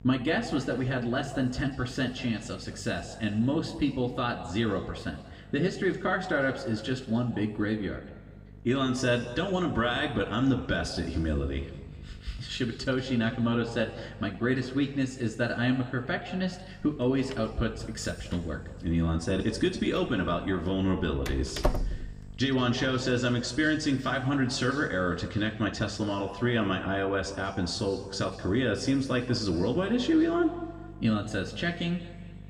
My guess was that we had less than ten percent chance of success, and most people thought zero percent. The history of car startups is just one big graveyard. Elon said, Don't want to brag, but I'm the best at humility. Shibatoshi Nakamoto said, My greatest weakness is that I am a perfectionist who always outputs exceptional work. And Elon said, It's good to be open about your vulnerabilities. J Wan Cho says, I'm experiencing 500 server error to connect my Tesla Model 3 on my iOS app in Seoul, South Korea. Seems like this is a worldwide issue, Elon? Elon says, Checking